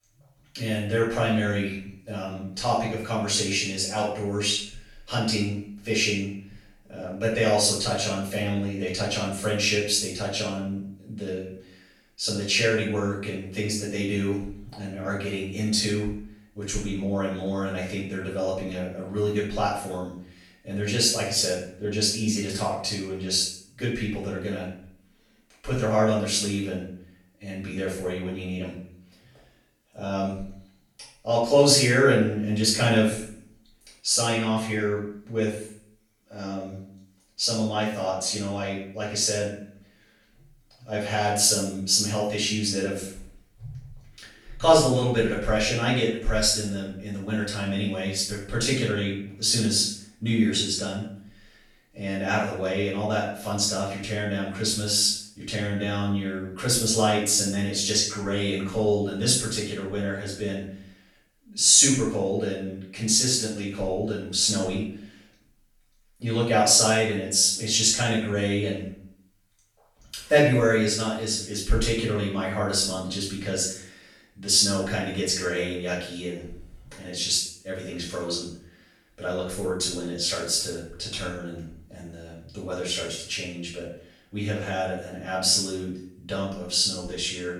and their primary um, topic of conversation is outdoors, hunting, fishing, um, but they also touch on family. They touch on friendships. They touch on the, some of the charity work and things that they do and are getting into, which will be more and more. And I think they're developing a, a really good platform and they're just, like I said, they're just easy to talk to and just good people that are going to put their heart on their sleeve and, and be there for you when you need them. Um, I'll close here and, and just kind of sign off here with, um, some of my thoughts, you know, I like I said I've had some some health issues that have caused a little bit of depression. I get depressed in the in the winter time anyway, sp- particularly as soon as New Year's is done and out of the way and all that fun stuff, you're tearing down Christmas, you're tearing down your Christmas lights and then it's just gray and cold and this particular winter has been super cold and consistently cold and snowy you look outside and it's it's just kind of gray and february is not is is particularly my hardest month just because the snow kind of gets gray and yucky and and it's just everything's frozen but i look forward to when it starts to, to turn and and the, the weather starts to change but we have had an absolute dump of snow this year